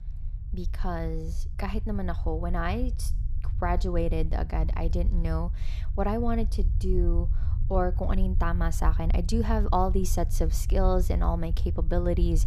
because kahit naman ako when I t- graduated again I didn't know what I wanted to do or kung I do have all these sets of skills and all my capabilities.